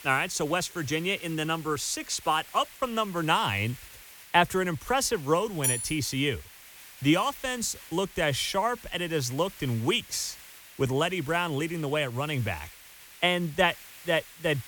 All right, so West Virginia in the number six spot up from number nine after an impressive road win at TCU. The offense looked as sharp as it has looked in weeks with Letty Brown leading the way at running back. And that that that